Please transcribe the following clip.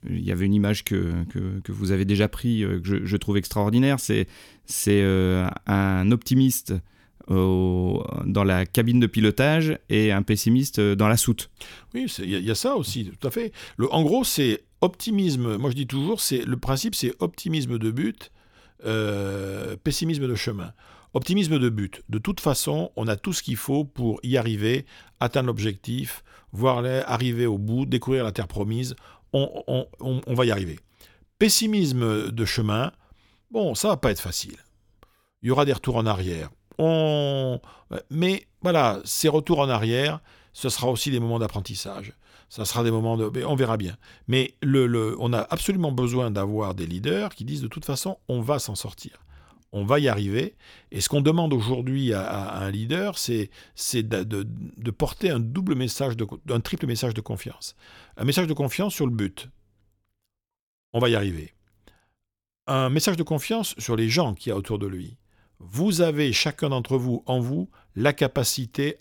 Il y avait une image que, que, que vous avez déjà prise, que je, je trouve extraordinaire c'est, c'est un optimiste au, dans la cabine de pilotage et un pessimiste dans la soute. Oui, il y, y a ça aussi, tout à fait. Le, en gros, c'est optimisme. Moi, je dis toujours c'est le principe, c'est optimisme de but euh, pessimisme de chemin. Optimisme de but. De toute façon, on a tout ce qu'il faut pour y arriver, atteindre l'objectif, voir l'air, arriver au bout, découvrir la terre promise. On, on, on, on va y arriver. Pessimisme de chemin. Bon, ça va pas être facile. Il y aura des retours en arrière. On... Mais voilà, ces retours en arrière, ce sera aussi des moments d'apprentissage. Ça sera des moments de... Mais on verra bien. Mais le, le... on a absolument besoin d'avoir des leaders qui disent « De toute façon, on va s'en sortir ». On va y arriver. Et ce qu'on demande aujourd'hui à, à, à un leader, c'est, c'est de, de, de porter un double message, de, un triple message de confiance. Un message de confiance sur le but on va y arriver. Un message de confiance sur les gens qui a autour de lui. Vous avez chacun d'entre vous en vous la capacité